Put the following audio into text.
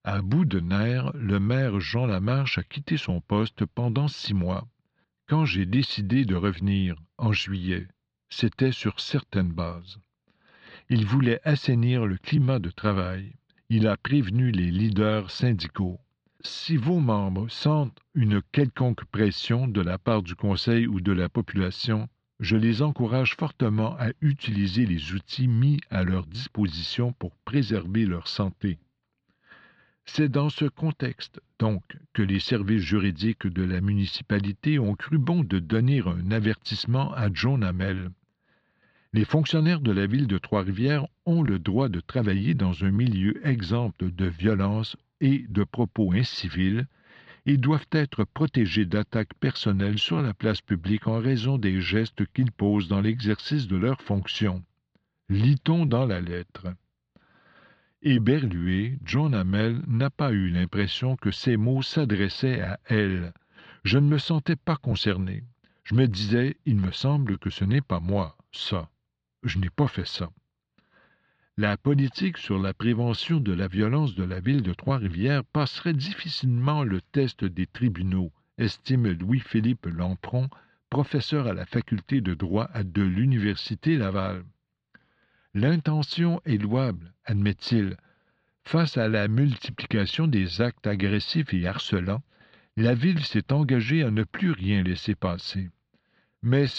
À bout de nerfs, le maire Jean Lamarche a quitté son poste pendant six mois. Quand j'ai décidé de revenir en juillet. C'était sur certaines bases il voulait assainir le climat de travail. Il a prévenu les leaders syndicaux. Si vos membres sentent une quelconque pression de la part du Conseil ou de la population, je les encourage fortement à utiliser les outils mis à leur disposition pour préserver leur santé. C'est dans ce contexte donc que les services juridiques de la municipalité ont cru bon de donner un avertissement à John Hamel, les fonctionnaires de la ville de Trois-Rivières ont le droit de travailler dans un milieu exempte de violence et de propos incivils. Ils doivent être protégés d'attaques personnelles sur la place publique en raison des gestes qu'ils posent dans l'exercice de leurs fonctions. Lit-on dans la lettre. Héberlué, John Hamel n'a pas eu l'impression que ces mots s'adressaient à elle. Je ne me sentais pas concerné. Je me disais Il me semble que ce n'est pas moi, ça. Je n'ai pas fait ça. La politique sur la prévention de la violence de la ville de Trois Rivières passerait difficilement le test des tribunaux, estime Louis Philippe Lampron, professeur à la faculté de droit à de l'Université Laval. L'intention est louable, admet il. Face à la multiplication des actes agressifs et harcelants, la ville s'est engagée à ne plus rien laisser passer. Mais